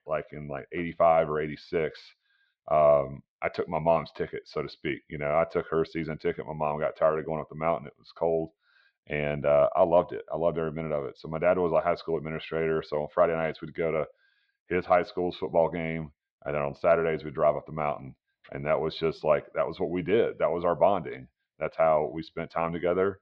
like in like 85 or 86, um, I took my mom's ticket, so to speak. you know I took her season ticket. My mom got tired of going up the mountain. it was cold and uh, I loved it. I loved every minute of it. So my dad was a high school administrator so on Friday nights we'd go to his high school's football game. And then on Saturdays we'd drive up the mountain and that was just like, that was what we did. That was our bonding. That's how we spent time together.